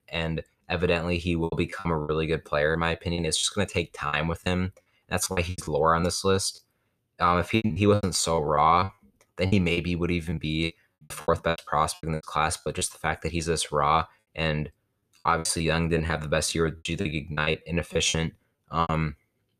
and evidently he will become a really good player in my opinion. It's just gonna take time with him. That's why he's lower on this list. Um, if he didn't, he wasn't so raw, then he maybe would even be the fourth best prospect in this class. But just the fact that he's this raw and obviously young didn't have the best year with G League Ignite inefficient. um